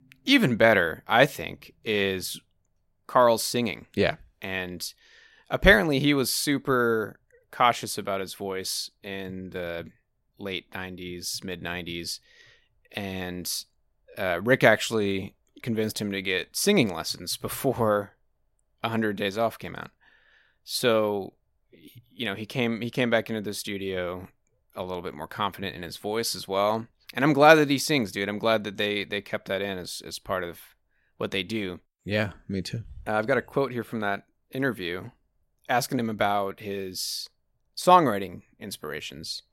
even better i think is carl's singing yeah and apparently he was super cautious about his voice in the late 90s mid 90s and uh, Rick actually convinced him to get singing lessons before 100 days off came out so you know he came he came back into the studio a little bit more confident in his voice as well and I'm glad that he sings dude I'm glad that they they kept that in as as part of what they do yeah me too uh, I've got a quote here from that interview asking him about his songwriting inspirations